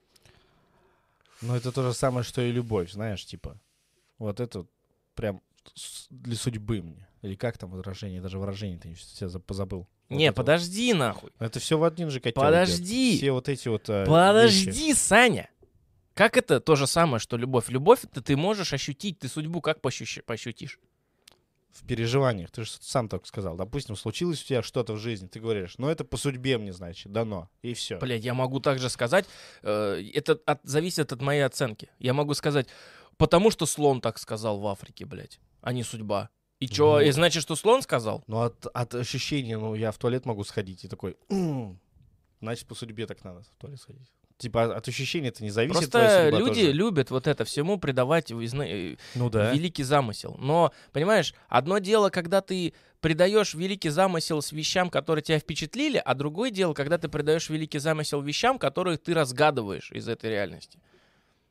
Ну, это то же самое, что и любовь, знаешь, типа, вот это вот прям для судьбы мне. Или как там возражение? Даже выражение ты все позабыл. Вот не, подожди, вот. нахуй. Это все в один же котел Подожди. Идет. Все вот эти вот. Подожди, вещи. Саня! Как это то же самое, что любовь, любовь это ты можешь ощутить ты судьбу как пощу, пощутишь? В переживаниях, ты же сам так сказал. Допустим, случилось у тебя что-то в жизни, ты говоришь, ну это по судьбе мне значит, дано, и все. Блять, я могу так же сказать, э, это от, от, зависит от моей оценки. Я могу сказать, потому что слон так сказал в Африке, блять, а не судьба. И что, значит, что слон сказал? Ну, от, от ощущения, ну, я в туалет могу сходить, и такой, Ум". значит, по судьбе так надо в туалет сходить. Типа от ощущений это не зависит. Просто твоя люди тоже. любят вот это всему придавать вы, зна- ну, да. великий замысел. Но понимаешь, одно дело, когда ты придаешь великий замысел с вещам, которые тебя впечатлили, а другое дело, когда ты придаешь великий замысел вещам, которые ты разгадываешь из этой реальности.